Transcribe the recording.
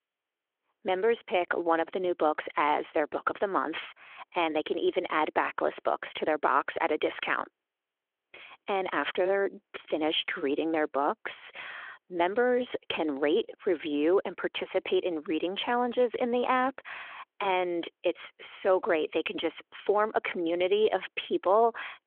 members pick one of the new books as their book of the month and they can even add backlist books to their box at a discount and after they're finished reading their books Members can rate, review, and participate in reading challenges in the app. And it's so great. They can just form a community of people